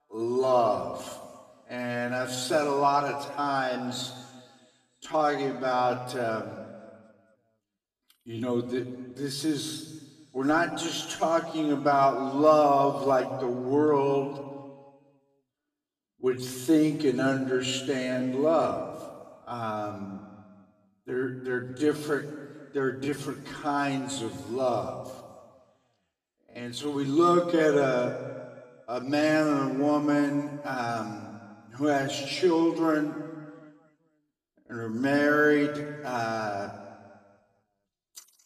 love and i've said a lot of times talking about, um, you know, th- this is, we're not just talking about love like the world would think and understand love. Um, there, there, are different, there are different kinds of love. and so we look at a, a man and a woman um, who has children and are married,